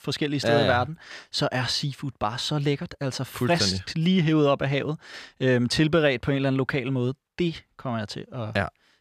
forskellige steder i ja, ja. verden, så er seafood bare så lækkert, altså Fuld frisk trendy. lige hævet op af havet, øhm, tilberedt på en eller anden lokal måde. Det kommer jeg til at. Ja.